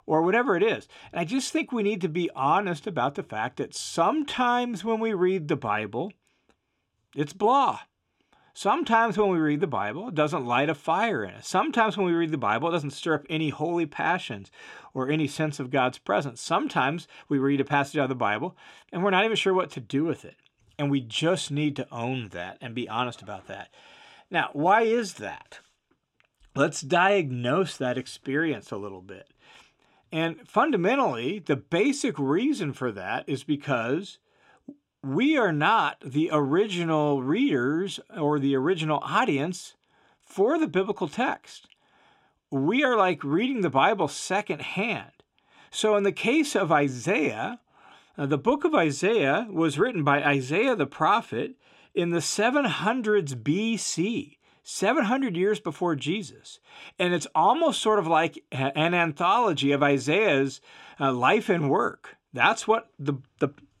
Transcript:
or whatever it is and i just think we need to be honest about the fact that sometimes when we read the bible it's blah Sometimes, when we read the Bible, it doesn't light a fire in us. Sometimes, when we read the Bible, it doesn't stir up any holy passions or any sense of God's presence. Sometimes, we read a passage out of the Bible and we're not even sure what to do with it. And we just need to own that and be honest about that. Now, why is that? Let's diagnose that experience a little bit. And fundamentally, the basic reason for that is because we are not the original readers or the original audience for the biblical text we are like reading the Bible secondhand so in the case of Isaiah the book of Isaiah was written by Isaiah the prophet in the 700s BC 700 years before Jesus and it's almost sort of like an anthology of Isaiah's life and work that's what the the